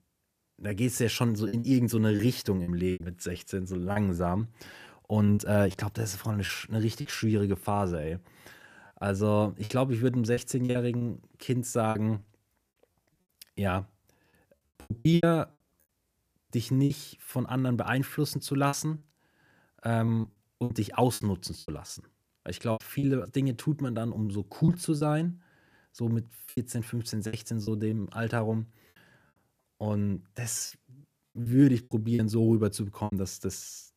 Da geht's ja schon so in irgendeine so Richtung im Leben mit 16, so langsam. Und äh, ich glaube, das ist allem eine, eine richtig schwierige Phase, ey. Also, ich glaube, ich würde einem 16-jährigen Kind sagen, ja. Probier, dich nicht von anderen beeinflussen zu lassen ähm, und dich ausnutzen zu lassen. Ich glaube, viele Dinge tut man dann, um so cool zu sein, so mit 14, 15, 16 so dem Alter rum. Und das würde ich probieren, so rüber zu bekommen, dass das,